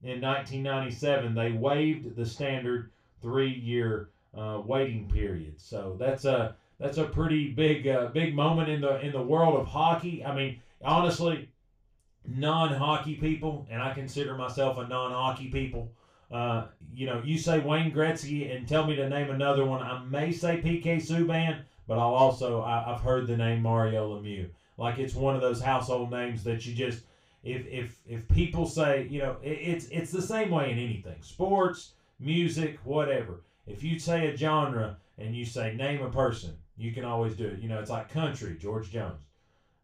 in 1997. They waived the standard three-year uh, waiting period. So that's a that's a pretty big uh, big moment in the in the world of hockey. I mean, honestly non-hockey people and i consider myself a non-hockey people uh, you know you say wayne gretzky and tell me to name another one i may say pk subban but i'll also I, i've heard the name mario lemieux like it's one of those household names that you just if if if people say you know it, it's it's the same way in anything sports music whatever if you say a genre and you say name a person you can always do it you know it's like country george jones